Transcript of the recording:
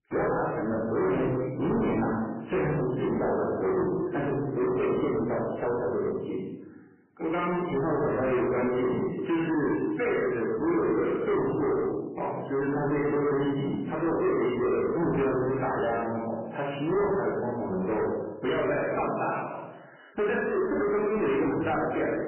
只要达成了，我认为明年呐、啊，虽然不至于到软着陆，但是不会陷入到萧条的窘境。刚刚廷浩讲到一个关键点，就是 Fed 的所有的动作。哦，这、就是他这一波升息，他都为了一个目标，就是打压通膨。他希望他的通膨能够不要再放大哈、哦。那但是这个中间有一个很大的 gap，